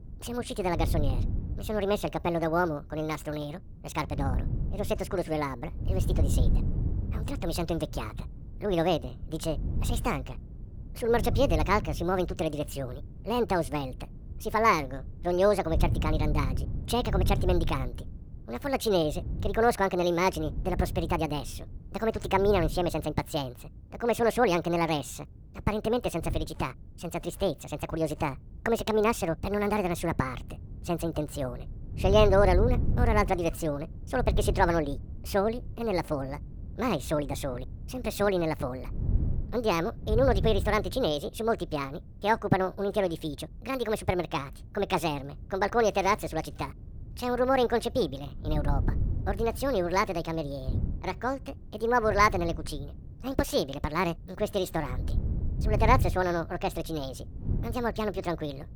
Siamo usciti dalla garçonniere. Mi sono rimessa il cappello da uomo con il nastro nero, le scarpe d'oro, il rossetto scuro sulle labbra, il vestito di seta. A un tratto mi sento invecchiata. Lui lo vede, dice: Sei stanca? Sul marciapiede la calca si muove in tutte le direzioni, lenta o svelta. Si fa largo, rognosa come certi cani randagi, cieca come certi mendicanti. Una folla cinese che riconosco anche nelle immagini della prosperità di adesso, da come tutti camminano insieme senza impazienze, da come sono soli anche nella ressa, apparentemente senza felicità senza tristezza, senza curiosità, come se camminassero per non andare da nessuna parte, senza intenzione, scegliendo ora l'una, ora l'altra direzione, solo perché si trovano lì, soli e nella folla, mai soli da soli, sempre soli nella folla. Andiamo in uno di quei ristoranti cinesi su molti piani, che occupano un intero edificio, grandi come supermercati, come caserme con balconi e terrazze sulla città. C'è un rumore inconcepibile in Europa, ordinazioni urlate dai camerieri, raccolte e di nuovo urlate nelle cucine. È impossibile parlare in questi ristoranti. Sulle terrazze suonano orchestre cinesi. Andiamo al piano più tranquillo,